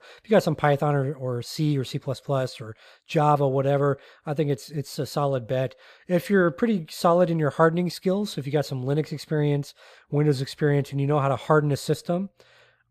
if you got some Python or, or C or C or Java, whatever, I think it's it's a solid bet. If you're pretty solid in your hardening skills, so if you got some Linux experience, Windows experience, and you know how to harden a system,